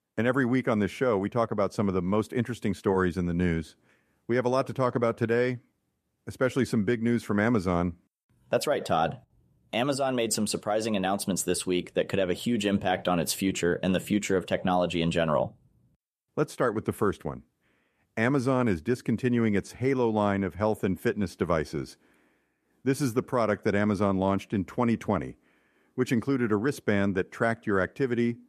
and every week on this show, we talk about some of the most interesting stories in the news. we have a lot to talk about today, especially some big news from amazon. that's right, todd. Amazon made some surprising announcements this week that could have a huge impact on its future and the future of technology in general. Let's start with the first one. Amazon is discontinuing its Halo line of health and fitness devices. This is the product that Amazon launched in 2020, which included a wristband that tracked your activity,